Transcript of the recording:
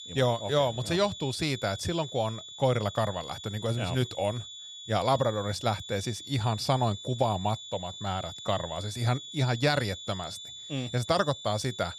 joo, oot. joo, mutta joo. se johtuu siitä, että silloin kun on koirilla karvanlähtö, niin kuin esimerkiksi joo. nyt on, ja Labradorissa lähtee siis ihan sanoin kuvaamattomat määrät karvaa, siis ihan, ihan järjettömästi. Mm. Ja se tarkoittaa sitä,